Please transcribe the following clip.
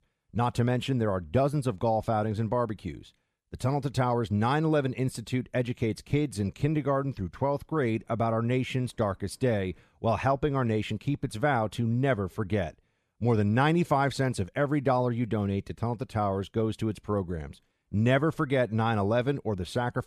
Not to mention, there are dozens of golf outings and barbecues. The Tunnel to Towers 9 11 Institute educates kids in kindergarten through 12th grade about our nation's darkest day while helping our nation keep its vow to never forget. More than 95 cents of every dollar you donate to Tunnel to Towers goes to its programs. Never forget 9 11 or the